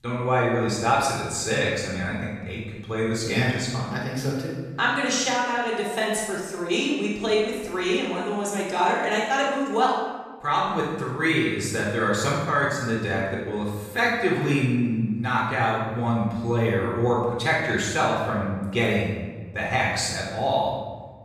Don't know why he really stops it at six. I mean, I think eight could play this game yeah, just fine. I think so too. I'm going to shout out a defense for three. We played with three, and one of them was my daughter, and I thought it moved well. The Problem with three is that there are some cards in the deck that will effectively n- knock out one player or protect yourself from getting the hex at all